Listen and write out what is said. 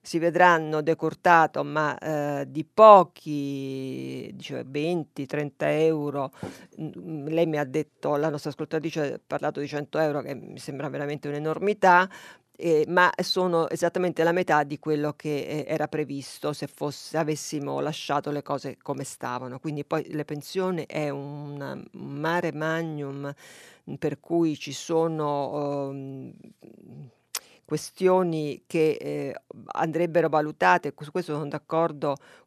si vedranno decortato ma eh, di pochi dice 20-30 euro mh, mh, lei mi ha detto la nostra ascoltatrice ha parlato di 100 euro che mi sembra veramente un'enormità eh, ma sono esattamente la metà di quello che eh, era previsto se, fosse, se avessimo lasciato le cose come stavano. Quindi, poi, le pensioni è un, un mare magnum per cui ci sono. Um, questioni che eh, andrebbero valutate su questo sono d'accordo